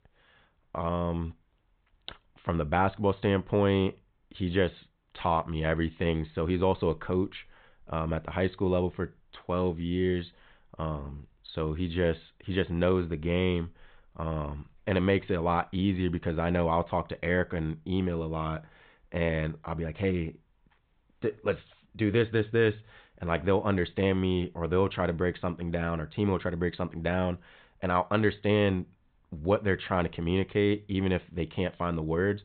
Um, from the basketball standpoint, he just taught me everything. So he's also a coach um, at the high school level for 12 years. Um, so he just he just knows the game um, and it makes it a lot easier because I know I'll talk to Eric and email a lot and I'll be like, hey, d- let's do this, this, this. And like they'll understand me or they'll try to break something down or team will try to break something down and I'll understand what they're trying to communicate, even if they can't find the words